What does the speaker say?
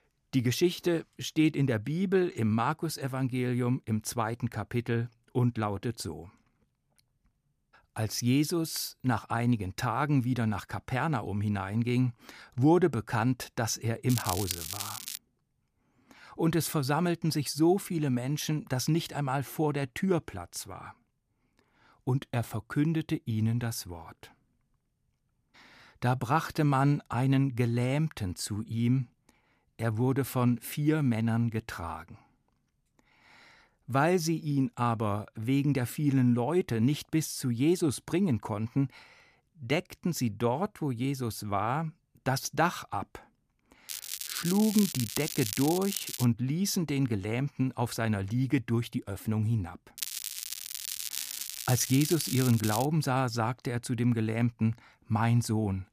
die geschichte steht in der bibel im markus evangelium im zweiten kapitel und lautet so als Jesus nach einigen Tagen wieder nach Kapernaum hineinging, wurde bekannt, dass er im Hause war. Und es versammelten sich so viele Menschen, dass nicht einmal vor der Tür Platz war. Und er verkündete ihnen das Wort. Da brachte man einen Gelähmten zu ihm, er wurde von vier Männern getragen. Weil sie ihn aber wegen der vielen Leute nicht bis zu Jesus bringen konnten, deckten sie dort, wo Jesus war, das Dach ab, schlugen die Decke durch und ließen den Gelähmten auf seiner Liege durch die Öffnung hinab. Als Jesus ihren Glauben sah, sagte er zu dem Gelähmten Mein Sohn,